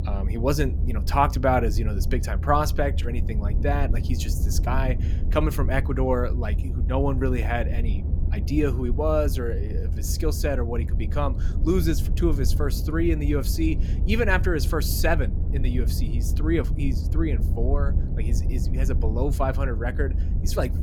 Um, He wasn't, you know, talked about as, you know, this big time prospect or anything like that. Like, he's just this guy coming from Ecuador, like, who no one really had any. Idea of who he was, or of his skill set, or what he could become, loses for two of his first three in the UFC. Even after his first seven in the UFC, he's three. Of, he's three and four. Like he's, he's he has a below five hundred record. He's like